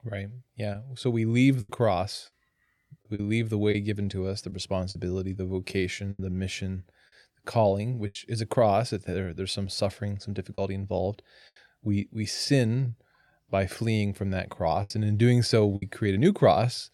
Right. Yeah. So we leave the cross, we leave the way given to us, the responsibility, the vocation, the mission. Calling, which is a cross. If there, there's some suffering, some difficulty involved. We we sin by fleeing from that cross, and in doing so, we create a new cross.